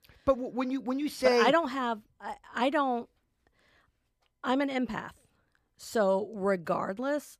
But when you when you say but I don't have I, I don't I'm an empath. So regardless,